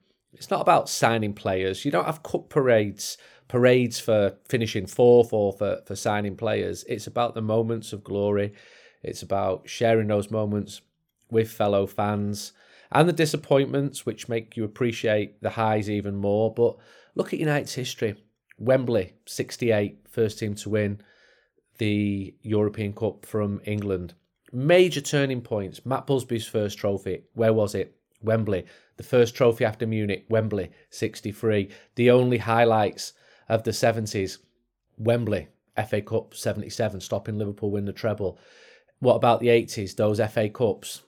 It's not about signing players. You don't have cup parades, parades for finishing fourth or for, for signing players. It's about the moments of glory. It's about sharing those moments with fellow fans and the disappointments, which make you appreciate the highs even more. But look at United's history. Wembley, 68, first team to win the European Cup from England. Major turning points. Matt Busby's first trophy. Where was it? Wembley. The first trophy after Munich, Wembley 63. The only highlights of the 70s, Wembley, FA Cup 77, stopping Liverpool win the treble. What about the 80s? Those FA Cups.